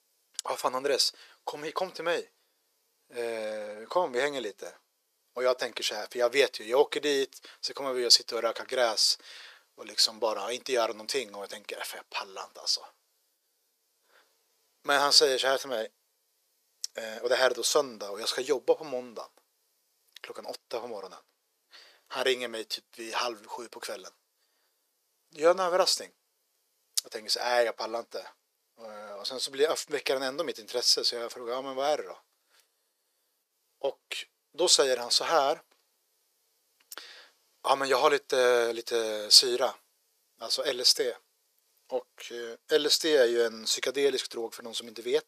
Ja ah, fan Andres, kom, kom till mig. Eh, kom, vi hänger lite. Och jag tänker så här, för jag vet ju, jag åker dit, så kommer vi att sitta och röka gräs och liksom bara inte göra någonting. Och jag tänker, för jag pallar inte alltså. Men han säger så här till mig, och det här är då söndag och jag ska jobba på måndag. Klockan åtta på morgonen. Han ringer mig typ vid halv sju på kvällen. Gör en överraskning. Jag tänker så här, jag pallar inte. Och sen så väcker han ändå mitt intresse, så jag frågar, ja men vad är det då? Och då säger han så här. Ja men jag har lite, lite syra. Alltså LSD. Och LSD är ju en psykedelisk drog för någon som inte